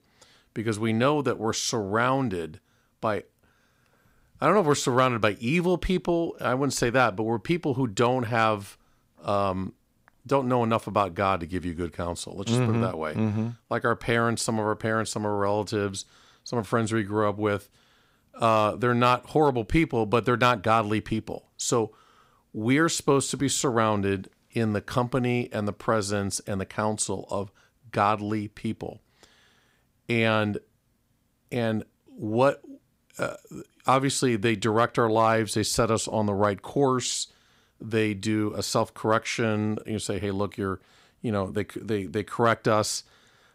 because we know that we're surrounded by i don't know if we're surrounded by evil people i wouldn't say that but we're people who don't have um, don't know enough about God to give you good counsel. Let's just mm-hmm. put it that way. Mm-hmm. Like our parents, some of our parents, some of our relatives, some of our friends we grew up with—they're uh, not horrible people, but they're not godly people. So we're supposed to be surrounded in the company and the presence and the counsel of godly people. And and what uh, obviously they direct our lives, they set us on the right course they do a self-correction you say hey look you're you know they they they correct us